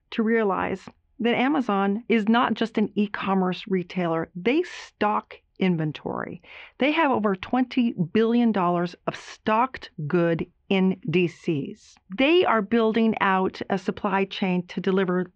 to realize that Amazon is not just an e-commerce retailer. They stock inventory. They have over 20 billion dollars of stocked good in DCs. They are building out a supply chain to deliver